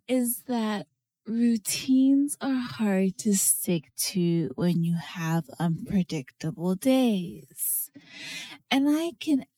is that. Routines are hard to stick to when you have unpredictable days. And I can